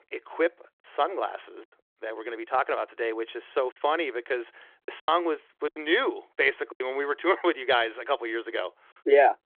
"Equip Sunglasses." That we're going to be talking about today, which is so funny because this song was was new basically when we were touring with you guys a couple years ago. Yeah.